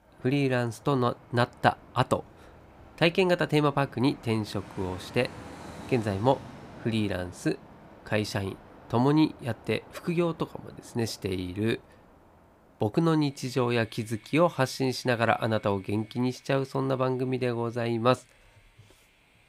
フリーランスとなった後体験型テーマパークに転職をして現在もフリーランス会社員ともにやって副業とかもですねしている僕の日常や気づきを発信しながらあなたを元気にしちゃうそんな番組でございます。